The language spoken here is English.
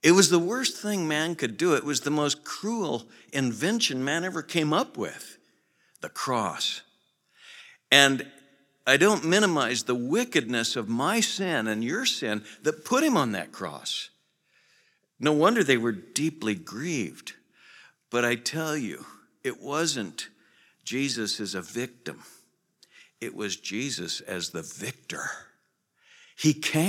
It was the worst thing man could do, it was the most cruel invention man ever came up with the cross. And I don't minimize the wickedness of my sin and your sin that put him on that cross. No wonder they were deeply grieved. But I tell you, it wasn't Jesus as a victim. It was Jesus as the victor. He